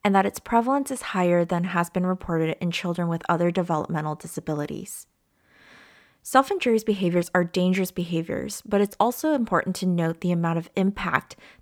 and that its prevalence is higher than has been reported in children with other developmental disabilities. Self injurious behaviors are dangerous behaviors, but it's also important to note the amount of impact